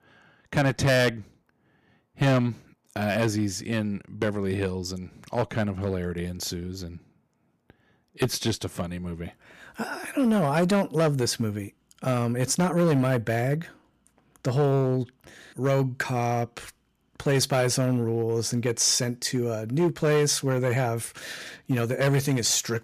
kind of tag him uh, as he's in beverly hills and all kind of hilarity ensues and it's just a funny movie i don't know i don't love this movie um, it's not really my bag the whole rogue cop plays by his own rules and gets sent to a new place where they have, you know, that everything is